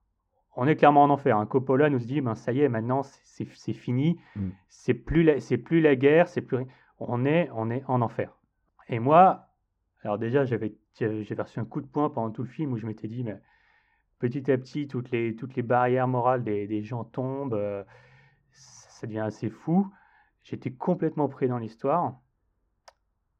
On est clairement en enfer. un hein. Coppola nous dit ben ça y est maintenant c'est, c'est, c'est fini. Mmh. C'est plus la, c'est plus la guerre. C'est plus on est on est en enfer. Et moi alors déjà j'avais j'ai versé un coup de poing pendant tout le film où je m'étais dit mais petit à petit toutes les, toutes les barrières morales des, des gens tombent. Euh, ça devient assez fou j'étais complètement pris dans l'histoire